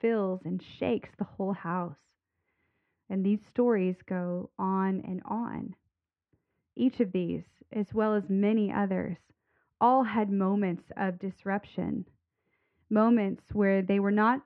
and shakes the whole house. And these stories go on and on. Each of these, as well as many others, all had moments of disruption, moments where they were not